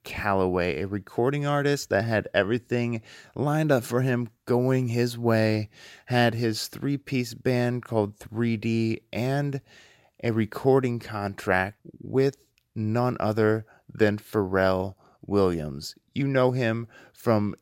Calloway, a recording artist that had everything lined up for him going his way, had his three piece band called 3D, and a recording contract with none other than Pharrell. Williams. You know him from